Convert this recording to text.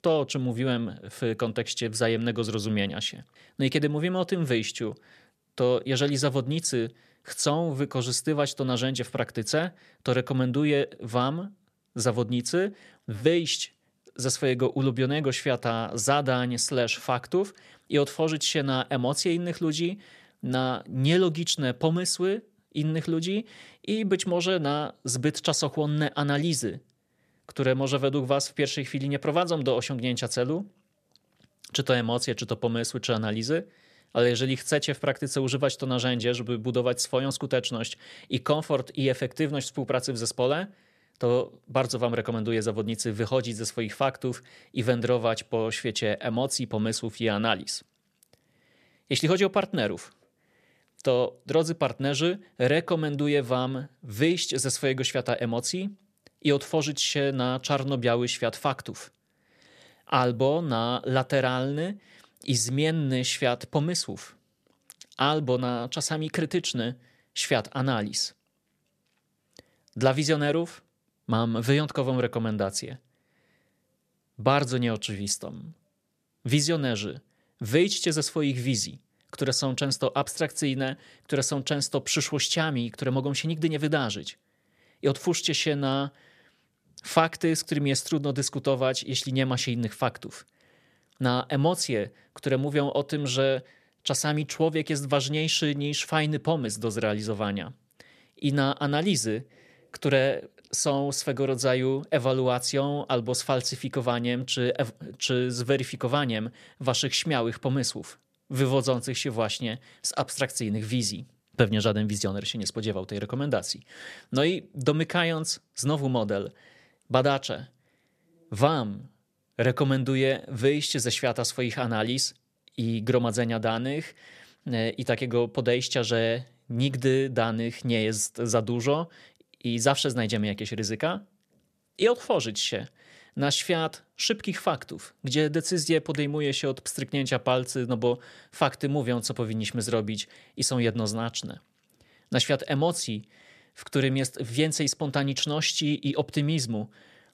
to o czym mówiłem w kontekście wzajemnego zrozumienia się. No i kiedy mówimy o tym wyjściu, to jeżeli zawodnicy. Chcą wykorzystywać to narzędzie w praktyce, to rekomenduję wam, zawodnicy, wyjść ze swojego ulubionego świata zadań/faktów i otworzyć się na emocje innych ludzi, na nielogiczne pomysły innych ludzi i być może na zbyt czasochłonne analizy, które może według was w pierwszej chwili nie prowadzą do osiągnięcia celu: czy to emocje, czy to pomysły, czy analizy. Ale jeżeli chcecie w praktyce używać to narzędzie, żeby budować swoją skuteczność i komfort i efektywność współpracy w zespole, to bardzo Wam rekomenduję, zawodnicy, wychodzić ze swoich faktów i wędrować po świecie emocji, pomysłów i analiz. Jeśli chodzi o partnerów, to drodzy partnerzy, rekomenduję Wam wyjść ze swojego świata emocji i otworzyć się na czarno-biały świat faktów albo na lateralny. I zmienny świat pomysłów, albo na czasami krytyczny świat analiz. Dla wizjonerów mam wyjątkową rekomendację bardzo nieoczywistą. Wizjonerzy wyjdźcie ze swoich wizji, które są często abstrakcyjne, które są często przyszłościami, które mogą się nigdy nie wydarzyć, i otwórzcie się na fakty, z którymi jest trudno dyskutować, jeśli nie ma się innych faktów. Na emocje, które mówią o tym, że czasami człowiek jest ważniejszy niż fajny pomysł do zrealizowania. I na analizy, które są swego rodzaju ewaluacją albo sfalcyfikowaniem czy, czy zweryfikowaniem waszych śmiałych pomysłów, wywodzących się właśnie z abstrakcyjnych wizji. Pewnie żaden wizjoner się nie spodziewał tej rekomendacji. No i domykając znowu model, badacze, wam rekomenduje wyjść ze świata swoich analiz i gromadzenia danych i takiego podejścia, że nigdy danych nie jest za dużo i zawsze znajdziemy jakieś ryzyka. I otworzyć się na świat szybkich faktów, gdzie decyzje podejmuje się od pstryknięcia palcy, no bo fakty mówią, co powinniśmy zrobić i są jednoznaczne. Na świat emocji, w którym jest więcej spontaniczności i optymizmu.